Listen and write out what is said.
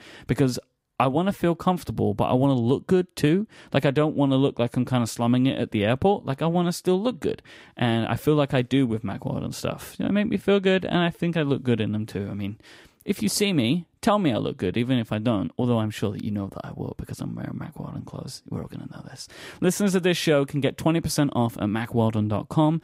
because I want to feel comfortable, but I want to look good too. Like, I don't want to look like I'm kind of slumming it at the airport. Like, I want to still look good, and I feel like I do with Mac Walden stuff. You know, they make me feel good, and I think I look good in them too. I mean, if you see me, tell me i look good, even if i don't, although i'm sure that you know that i will, because i'm wearing macworld clothes. we're all going to know this. listeners of this show can get 20% off at macworld.com.